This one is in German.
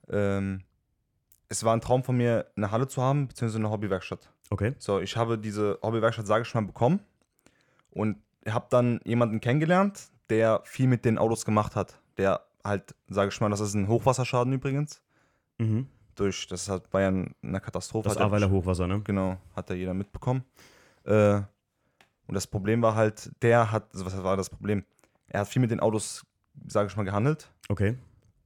es war ein Traum von mir, eine Halle zu haben, beziehungsweise eine Hobbywerkstatt. Okay. So, ich habe diese Hobbywerkstatt, sage ich mal, bekommen. Und hab dann jemanden kennengelernt, der viel mit den Autos gemacht hat. Der halt, sage ich mal, das ist ein Hochwasserschaden übrigens. Mhm. Durch, das hat Bayern ja eine Katastrophe. Das war Hochwasser, ne? Genau, hat er jeder mitbekommen. Und das Problem war halt, der hat, also was war das Problem? Er hat viel mit den Autos, sage ich mal, gehandelt. Okay.